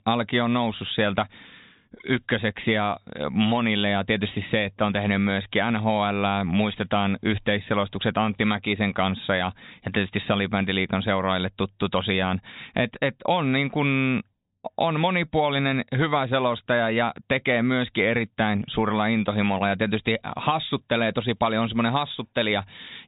Alki on noussut sieltä ykköseksi ja monille, ja tietysti se, että on tehnyt myöskin NHL, muistetaan yhteisselostukset Antti Mäkisen kanssa, ja tietysti salibändiliikan seuraajille tuttu tosiaan. Et, et on niin kuin on monipuolinen, hyvä selostaja ja tekee myöskin erittäin suurella intohimolla. Ja tietysti hassuttelee tosi paljon, on semmoinen hassuttelija